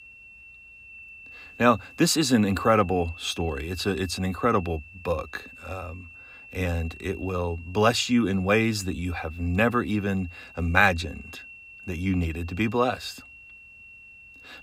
Now, this is an incredible story. It's, a, it's an incredible book, um, and it will bless you in ways that you have never even imagined that you needed to be blessed.